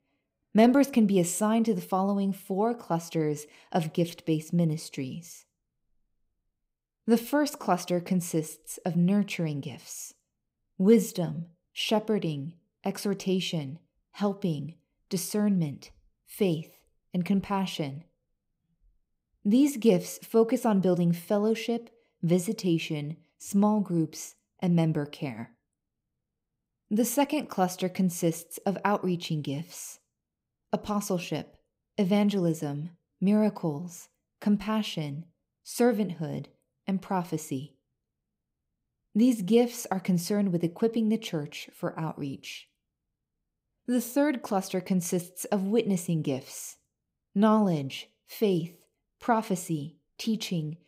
members can be assigned to the following four clusters of gift based ministries. The first cluster consists of nurturing gifts wisdom, shepherding, exhortation, helping, discernment, faith, and compassion. These gifts focus on building fellowship, visitation, small groups, and member care. The second cluster consists of outreaching gifts apostleship, evangelism, miracles, compassion, servanthood. And prophecy. These gifts are concerned with equipping the church for outreach. The third cluster consists of witnessing gifts knowledge, faith, prophecy, teaching,